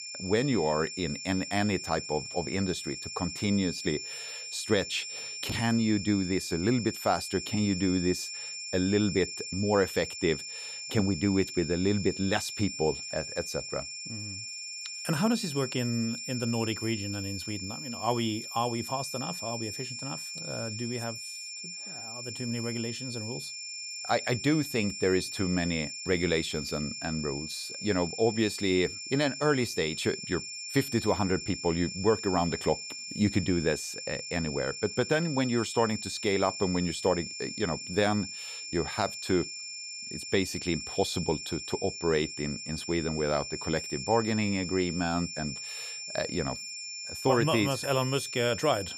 when you are in, in any type of, of industry to continuously stretch. Can you do this a little bit faster? Can you do this a little bit more effective? Can we do it with a little bit less people, etc.? Et mm-hmm. And how does this work in in the Nordic region and in Sweden? I mean, are we are we fast enough? Are we efficient enough? Uh, do we have are there too many regulations and rules? I, I do think there is too many regulations and, and rules. You know, obviously, in an early stage, you're 50 to 100 people. You work around the clock. You could do this uh, anywhere. But but then, when you're starting to scale up, and when you're starting, you know, then you have to. It's basically impossible to, to operate in, in Sweden without the collective bargaining agreement and uh, you know authorities. Well, Elon Musk uh, tried.